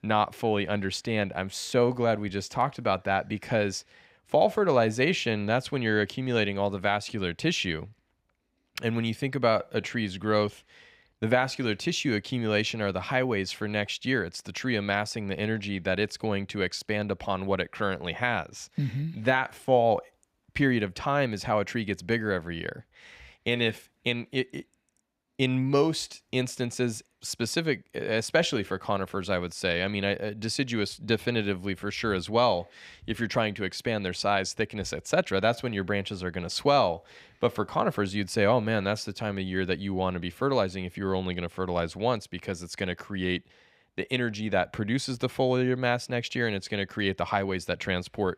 not fully understand. I'm so glad we just talked about that because fall fertilization, that's when you're accumulating all the vascular tissue. And when you think about a tree's growth, the vascular tissue accumulation are the highways for next year. It's the tree amassing the energy that it's going to expand upon what it currently has. Mm-hmm. That fall. Period of time is how a tree gets bigger every year, and if in it, it, in most instances, specific, especially for conifers, I would say, I mean, I, deciduous, definitively for sure as well. If you're trying to expand their size, thickness, etc., that's when your branches are going to swell. But for conifers, you'd say, oh man, that's the time of year that you want to be fertilizing if you're only going to fertilize once because it's going to create. The energy that produces the foliar mass next year, and it's going to create the highways that transport